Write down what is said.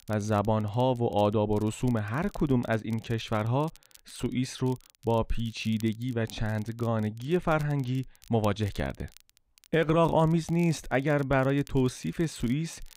و زبانها و آداب و رسوم هر کدوم از این کشورها سوئیس رو با پیچیدگی و چندگانگی فرهنگی مواجه کرده. اقراق آمیز نیست اگر برای توصیف سوئیس